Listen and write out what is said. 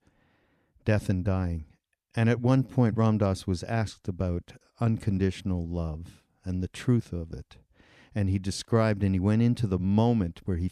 death and dying. And at one point, Ramdas was asked about unconditional love and the truth of it. And he described and he went into the moment where he